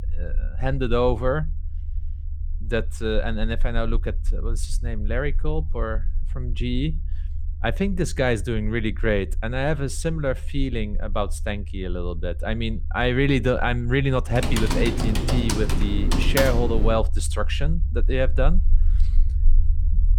handed over that, uh, and and if I now look at what's his name, Larry Kolb or from GE, I think this guy is doing really great. And I have a similar feeling about Stanky a little bit. I mean, I really do, I'm really not happy with at with the shareholder wealth destruction that they have done.